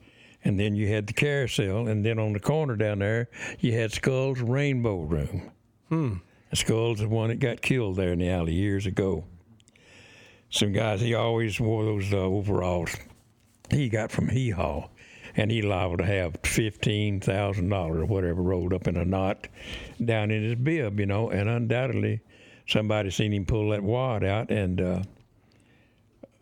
and then you had the carousel and then on the corner down there you had skull's rainbow room. hmm. And skull's the one that got killed there in the alley years ago. some guys he always wore those uh, overalls he got from Haw. And he liable to have fifteen thousand dollars or whatever rolled up in a knot, down in his bib, you know. And undoubtedly, somebody seen him pull that wad out and uh,